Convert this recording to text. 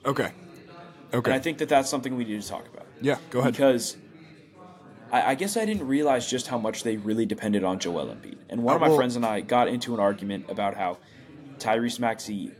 Okay. Okay. And I think that that's something we need to talk about. Yeah. Go ahead. Because I, I guess I didn't realize just how much they really depended on Joel Embiid. And one uh, of my well, friends and I got into an argument about how Tyrese Maxey